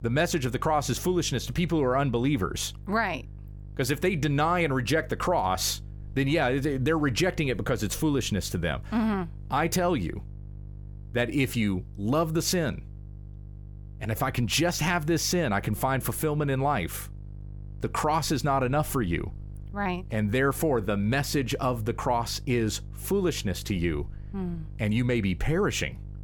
the message of the cross as foolishness to people who are unbelievers. Right. Because if they deny and reject the cross, then yeah, they're rejecting it because it's foolishness to them. Mm-hmm. I tell you that if you love the sin, and if I can just have this sin, I can find fulfillment in life, the cross is not enough for you. Right. And therefore, the message of the cross is foolishness to you and you may be perishing